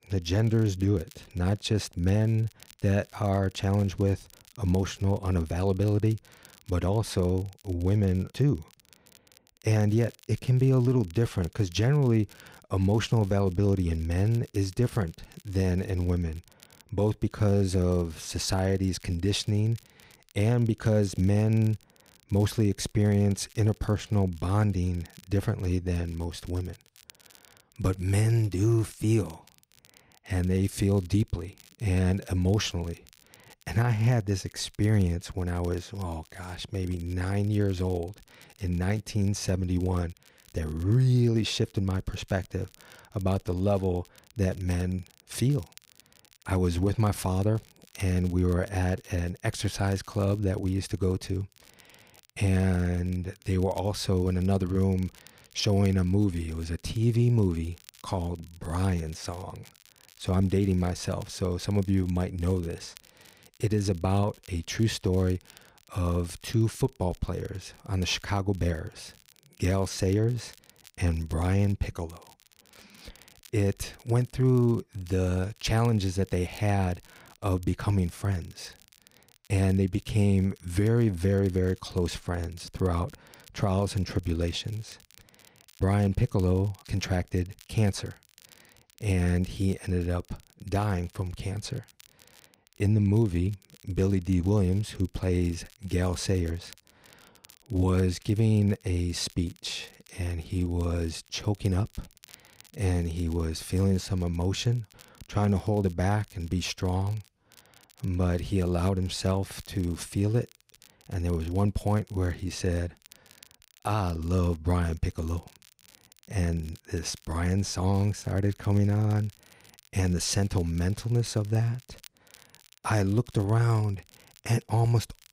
The genders do it, not just men that are challenged with emotional unavailability, but also women too. And yet, it can be a little different because generally, emotional availability in men is different than in women both because of society's conditioning and because men mostly experience interpersonal bonding differently than most women. But men do feel and they feel deeply and emotionally. And I had this experience when I was, oh gosh, maybe nine years old in 1971 that really shifted my perspective about the level that men feel. I was with my father and we were at an exercise club that we used to go to. And they were also in another room showing a movie. It was a TV movie called Brian's Song. So I'm dating myself. So some of you might know this. It is about a true story of two football players on the Chicago Bears, Gail Sayers and Brian Piccolo it went through the challenges that they had of becoming friends and they became very very very close friends throughout trials and tribulations brian piccolo contracted cancer and he ended up dying from cancer in the movie billy d williams who plays gail sayers was giving a speech and he was choking up and he was feeling some emotion, trying to hold it back and be strong. But he allowed himself to feel it. And there was one point where he said, I love Brian Piccolo. And this Brian song started coming on. And the sentimentalness of that, I looked around and almost